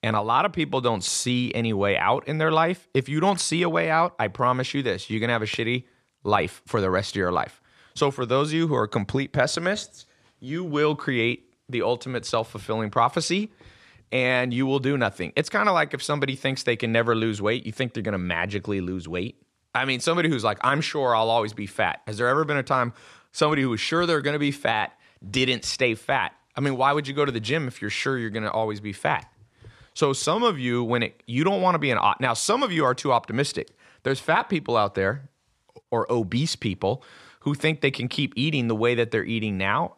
and a lot of people don't see any way out in their life. If you don't see a way out, I promise you this, you're gonna have a shitty life for the rest of your life. So, for those of you who are complete pessimists, you will create the ultimate self fulfilling prophecy and you will do nothing. It's kind of like if somebody thinks they can never lose weight, you think they're gonna magically lose weight? I mean, somebody who's like, I'm sure I'll always be fat. Has there ever been a time somebody who was sure they're gonna be fat didn't stay fat? I mean, why would you go to the gym if you're sure you're gonna always be fat? So some of you, when it, you don't want to be an odd. now, some of you are too optimistic. There's fat people out there, or obese people, who think they can keep eating the way that they're eating now